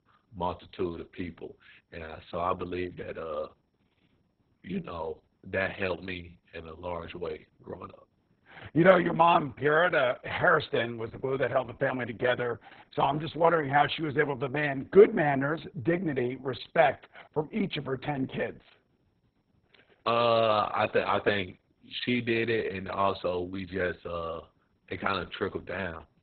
multitude of people and I, so i believe that uh, you know that helped me in a large way growing up. you know your mom pierrette harrison was the glue that held the family together so i'm just wondering how she was able to demand good manners dignity respect from each of her ten kids uh i th- i think she did it and also we just uh it kind of trickled down